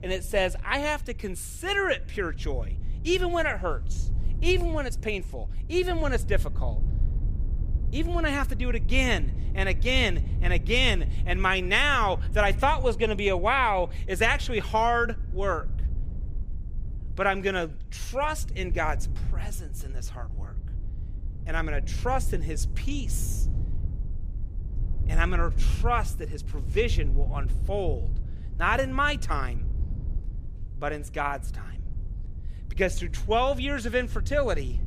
and it says I have to consider it pure joy, even when it hurts, even when it's painful, even when it's difficult, even when I have to do it again and again and again. And my now that I thought was going to be a wow is actually hard work. But I'm going to trust in God's presence in this hard work. And I'm gonna trust in his peace. And I'm gonna trust that his provision will unfold, not in my time, but in God's time. Because through 12 years of infertility,